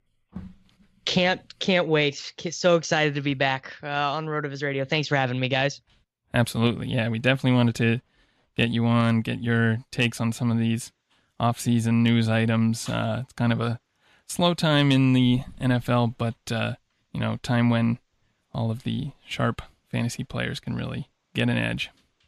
Can't can't wait! So excited to be back uh, on Rotoviz Radio. Thanks for having me, guys. Absolutely, yeah. We definitely wanted to get you on, get your takes on some of these off-season news items. Uh, it's kind of a Slow time in the NFL, but, uh, you know, time when all of the sharp fantasy players can really get an edge.